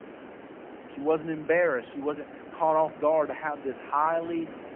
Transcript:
She wasn't embarrassed. She wasn't caught off guard to have this highly